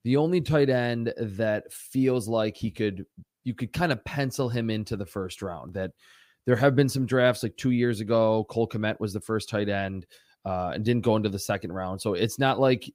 The only tight end that feels like he could, you could kind of pencil him into the first round. That there have been some drafts like two years ago, Cole Komet was the first tight end uh, and didn't go into the second round. So it's not like